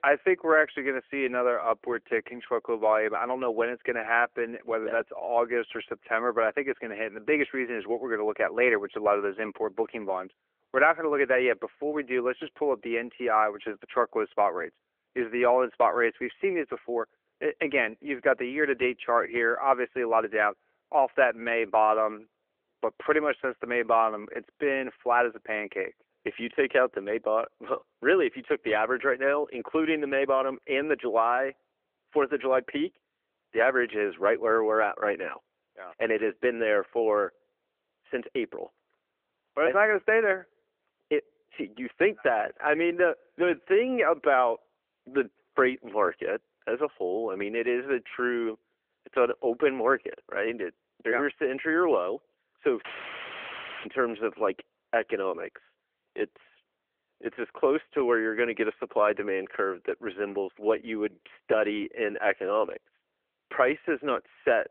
i think we're actually going to see another upward ticking truckload volume i don't know when it's going to happen whether yeah. that's august or september but i think it's going to hit and the biggest reason is what we're going to look at later which is a lot of those import booking volumes we're not going to look at that yet. Before we do, let's just pull up the NTI, which is the truckload spot rates. These are the all in spot rates. We've seen these before. Again, you've got the year to date chart here. Obviously, a lot of down off that May bottom, but pretty much since the May bottom, it's been flat as a pancake. If you take out the May bottom, well, really, if you took the average right now, including the May bottom and the July, 4th of July peak, the average is right where we're at right now. Yeah, And it has been there for since April. But it's and- not going to stay there you think that i mean the the thing about the freight market as a whole i mean it is a true it's an open market right it bears yep. the entry or low so in terms of like economics it's it's as close to where you're going to get a supply demand curve that resembles what you would study in economics price is not set